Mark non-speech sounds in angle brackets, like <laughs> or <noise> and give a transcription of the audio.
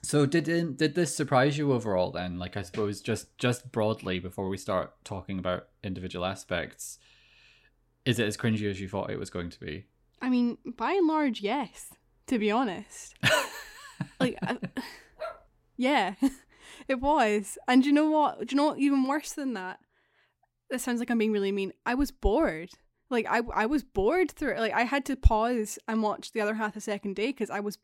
so, did did this surprise you overall? Then, like I suppose, just just broadly before we start talking about individual aspects, is it as cringy as you thought it was going to be? I mean, by and large, yes. To be honest. <laughs> <laughs> like, uh, yeah, it was. And do you know what? Do you know what? Even worse than that, it sounds like I'm being really mean. I was bored. Like, I I was bored through. it. Like, I had to pause and watch the other half of the second day because I was